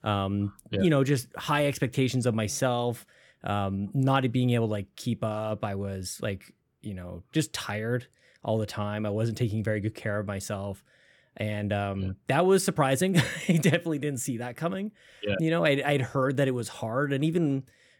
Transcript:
you know just high expectations of myself um not being able to like keep up i was like you know just tired all the time i wasn't taking very good care of myself and um yeah. that was surprising i definitely didn't see that coming yeah. you know I'd, I'd heard that it was hard and even